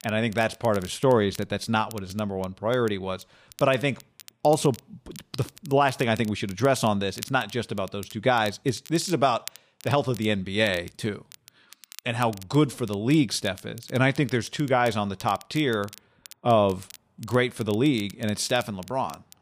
and I think that's part of his story is that that's not what his number one priority was. But I think also the, the last thing I think we should address on this it's not just about those two guys it's, this is about the health of the NBA too, and how good for the league Steph is, and I think there's two guys on the top tier of great for the league, and it's Steph and LeBron.